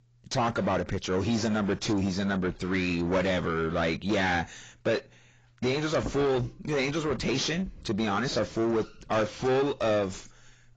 talk about a pitcher oh he's a number two he's a number three whatever like yeah but The Angels are full. The Angels' rotation, to be honest, are full with are full of